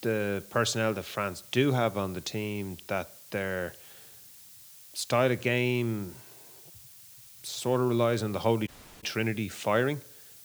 the personnel that France do have on the team that their style of game Sort of relies on the Holy Trinity firing,